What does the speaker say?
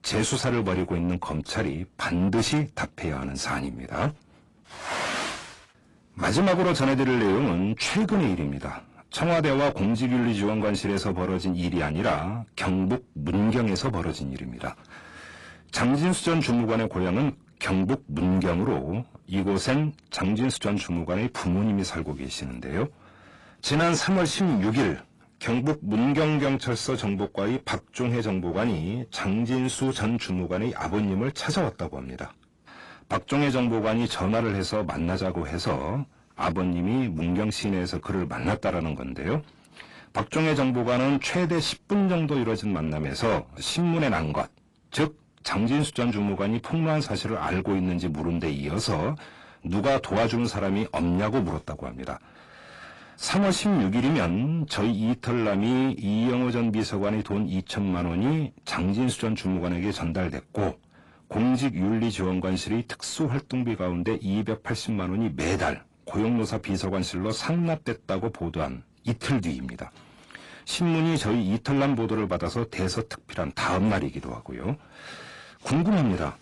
재수사를 벌이고 있는 검찰이 반드시 답해야 하는 사안입니다. 마지막으로 전해드릴 내용은 최근의 일입니다. 청와대와 공직윤리지원관실에서 벌어진 일이 아니라 경북 문경에서 벌어진 일입니다. 장진수전 주무관의 고향은 경북 문경으로 이곳엔 장진수전 주무관의 부모님이 살고 계시는데요. 지난 3월 16일, 경북 문경 경찰서 정보과의 박종혜 정보관이 장진수 전 주무관의 아버님을 찾아왔다고 합니다. 박종혜 정보관이 전화를 해서 만나자고 해서 아버님이 문경시 내에서 그를 만났다라는 건데요. 박종혜 정보관은 최대 10분 정도 이뤄진 만남에서 신문에 난 것, 즉 장진수 전 주무관이 폭로한 사실을 알고 있는지 물은 데 이어서 누가 도와주는 사람이 없냐고 물었다고 합니다. 3월 16일이면 저희 이탈람이 이영호 전 비서관의 돈 2천만 원이 장진수 전 주무관에게 전달됐고 공직윤리지원관실의 특수활동비 가운데 2 80만 원이 매달 고용 노사 비서관실로 상납됐다고 보도한 이틀 뒤입니다. 신문이 저희 이탈람 보도를 받아서 대서특필한 다음 날이기도 하고요. 궁금합니다.